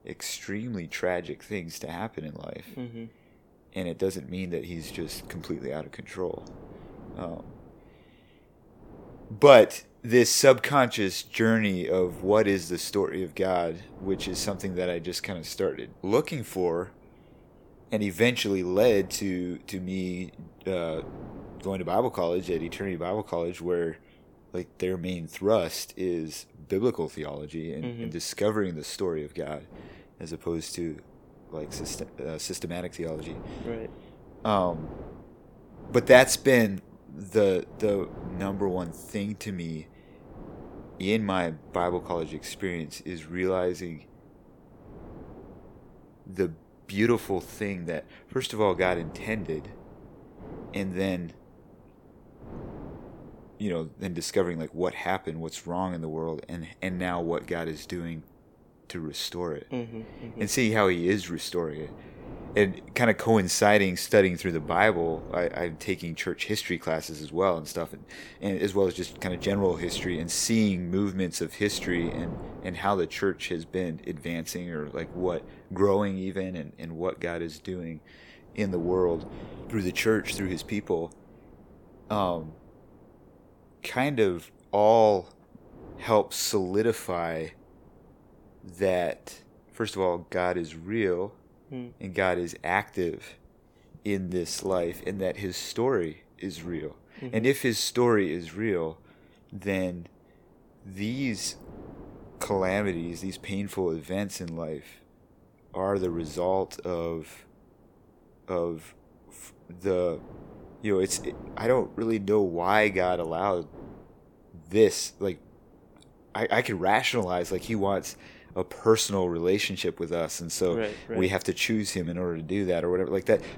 extremely tragic things to happen in life, mm-hmm. and it doesn't mean that he's just completely out of control um, but. This subconscious journey of what is the story of God, which is something that I just kind of started looking for, and eventually led to to me uh, going to Bible college at Eternity Bible College, where like their main thrust is biblical theology and, mm-hmm. and discovering the story of God, as opposed to like system, uh, systematic theology. Right. Um, but that's been the the number one thing to me in my Bible college experience is realizing the beautiful thing that first of all God intended and then you know then discovering like what happened, what's wrong in the world and, and now what God is doing to restore it mm-hmm, mm-hmm. and see how he is restoring it and kind of coinciding studying through the bible I, i'm taking church history classes as well and stuff and, and as well as just kind of general history and seeing movements of history and, and how the church has been advancing or like what growing even and, and what god is doing in the world through the church through his people um, kind of all help solidify that first of all god is real and God is active in this life and that his story is real. Mm-hmm. And if his story is real, then these calamities, these painful events in life are the result of of the you know it's it, I don't really know why God allowed this like I I could rationalize like he wants a personal relationship with us. And so right, right. we have to choose him in order to do that or whatever, like that.